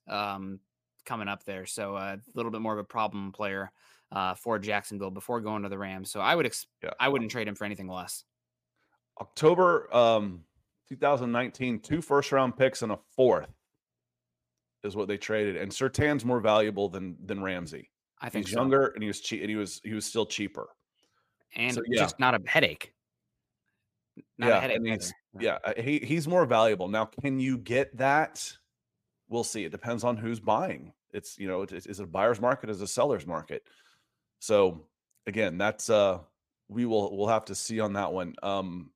um, coming up there. So a little bit more of a problem player, uh, for Jacksonville before going to the Rams. So I would exp- yeah. i wouldn't trade him for anything less. October, um, 2019, two first-round picks and a fourth, is what they traded. And Sertan's more valuable than than Ramsey. I think he's so. younger and he was cheap and he was he was still cheaper, and so, yeah. just not a headache. Not yeah, he's, yeah, he, he's more valuable now. Can you get that? We'll see. It depends on who's buying. It's you know, it is a buyer's market as a seller's market. So again, that's uh, we will we'll have to see on that one. Um,